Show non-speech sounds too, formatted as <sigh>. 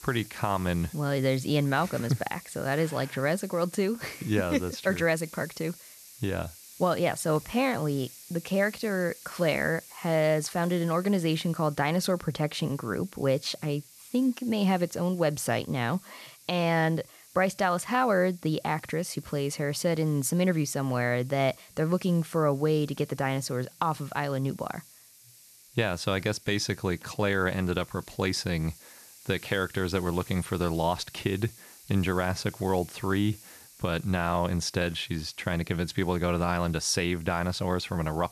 common. Well, there's Ian Malcolm is back, <laughs> so that is like Jurassic World Two. Yeah, that's true. <laughs> or Jurassic Park two. Yeah. Well, yeah, so apparently the character Claire has founded an organization called Dinosaur Protection Group, which I think may have its own website now and Bryce Dallas Howard the actress who plays her said in some interview somewhere that they're looking for a way to get the dinosaurs off of Isla Nublar. Yeah, so I guess basically Claire ended up replacing the characters that were looking for their lost kid in Jurassic World 3. But now instead, she's trying to convince people to go to the island to save dinosaurs from an